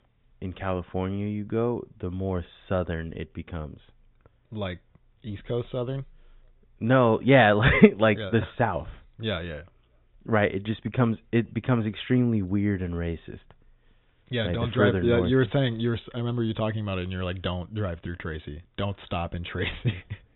in california you go the more southern it becomes like east coast southern no yeah like, like yeah. the south yeah yeah right it just becomes it becomes extremely weird and racist yeah like, don't drive yeah, you, were saying, you were saying you're i remember you talking about it and you're like don't drive through tracy don't stop in tracy